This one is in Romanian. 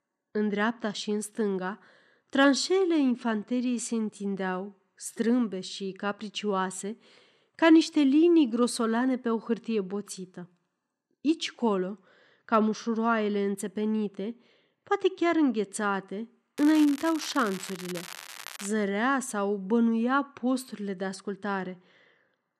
În dreapta și în stânga, tranșele infanteriei se întindeau strâmbe și capricioase, ca niște linii grosolane pe o hârtie boțită. Ici colo, ca mușuroaiele înțepenite, poate chiar înghețate, înaintau șanțurile, zărea sau bănuia posturile de ascultare.